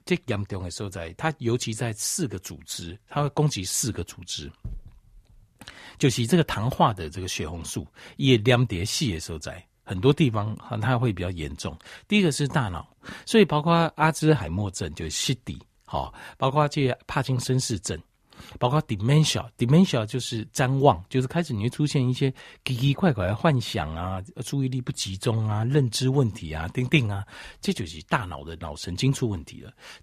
哦，在严重的时候在，它尤其在四个组织，它会攻击四个组织。就是这个糖化的这个血红素，夜两点四的时候，在很多地方它会比较严重。第一个是大脑，所以包括阿兹海默症，就是失忆，哈，包括这些帕金森氏症，包括 dementia，dementia Dementia 就是谵望，就是开始你会出现一些奇奇怪怪的幻想啊，注意力不集中啊，认知问题啊，定定啊，这就是大脑的脑神经出问题了